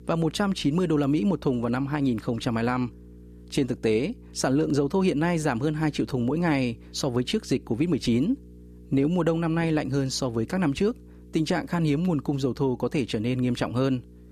và 190 đô la Mỹ một thùng vào năm 2025. Trên thực tế, sản lượng dầu thô hiện nay giảm hơn 2 triệu thùng mỗi ngày so với trước dịch Covid-19. Nếu mùa đông năm nay lạnh hơn so với các năm trước, tình trạng khan hiếm nguồn cung dầu thô có thể trở nên nghiêm trọng hơn